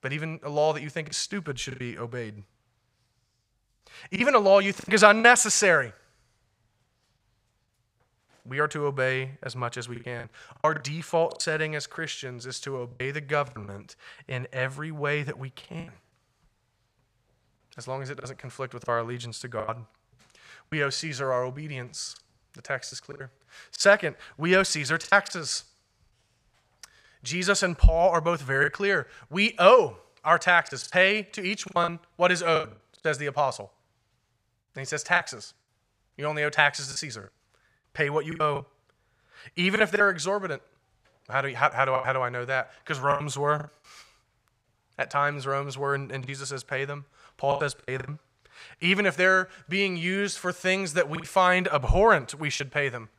but even a law that you think is stupid should be obeyed. Even a law you think is unnecessary. We are to obey as much as we can. Our default setting as Christians is to obey the government in every way that we can, as long as it doesn't conflict with our allegiance to God. We owe Caesar our obedience. The text is clear. Second, we owe Caesar taxes. Jesus and Paul are both very clear. We owe our taxes. Pay to each one what is owed, says the apostle. And he says taxes. You only owe taxes to Caesar. Pay what you owe, even if they're exorbitant. How do, you, how, how do, I, how do I know that? Because Rome's were. At times, Rome's were, and, and Jesus says pay them. Paul says pay them. Even if they're being used for things that we find abhorrent, we should pay them.